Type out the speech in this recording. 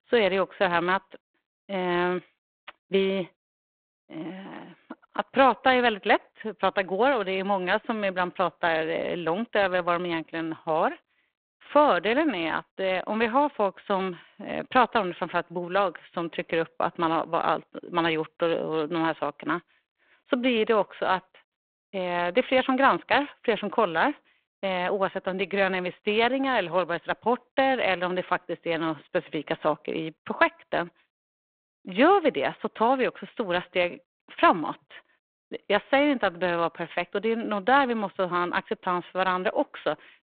så är det ju också det här med att vi att prata är väldigt lätt. Prata går och det är många som ibland pratar långt över vad de egentligen har. Fördelen är att om vi har folk som pratar om det, framförallt bolag, som trycker upp att man har, allt man har gjort och de här sakerna, så blir det också att det är fler som granskar, fler som kollar. Oavsett om det är gröna investeringar eller hållbarhetsrapporter eller om det faktiskt är några specifika saker i projekten. Gör vi det så tar vi också stora steg framåt. Jag säger inte att det behöver vara perfekt och det är nog där vi måste ha en acceptans för varandra också.